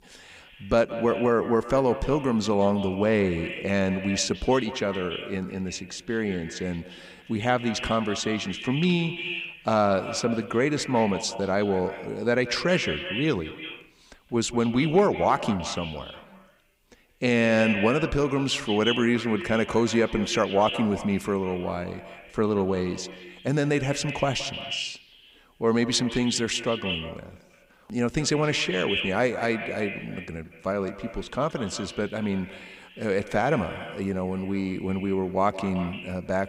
but we're, we're, we're fellow pilgrims along the way, and we support each other in, in this experience, and we have these conversations. For me, uh, some of the greatest moments that I, will, that I treasured, really, was when we were walking somewhere and one of the pilgrims for whatever reason would kind of cozy up and start walking with me for a little while, for a little ways and then they'd have some questions or maybe some things they're struggling with you know things they want to share with me i i am not going to violate people's confidences but i mean at fatima you know when we when we were walking uh,